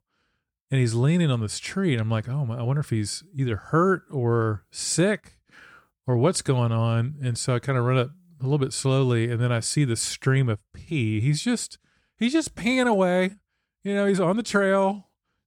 and he's leaning on this tree. And I'm like, "Oh, I wonder if he's either hurt or sick, or what's going on." And so I kind of run up a little bit slowly, and then I see the stream of pee. He's just, he's just peeing away. You know, he's on the trail,